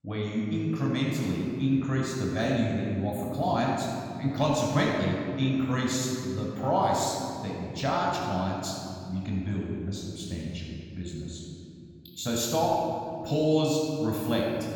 where you incrementally increase the value that you offer clients and consequently increase the price that you charge clients, you can build a substantial business. So stop, pause, reflect